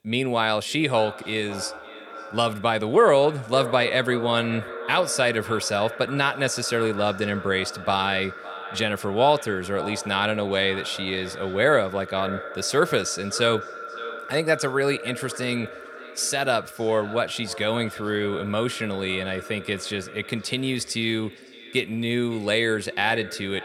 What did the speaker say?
meanwhile, She Hulk is loved by the world, loved by everyone outside of herself, but not necessarily loved and embraced by Jennifer Walters, or at least not in a way that she is aware of, like on the surface. And so I think that's a really interesting. Setup for what she's going through emotionally and i think it's just it continues to get new layers added to it